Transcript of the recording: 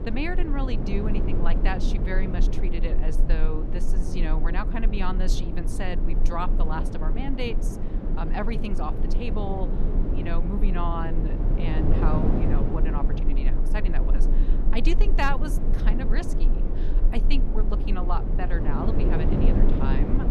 The mayor didn't really do anything like that. She very much treated it as though this is, you know, we're now kind of beyond this. She even said, we've dropped the last of our mandates, mm-hmm. um, everything's off the table. You know, moving on and how, you know, what an opportunity and how exciting that was. I do think that was kind of risky. I think we're looking a lot better now than we have at any other time.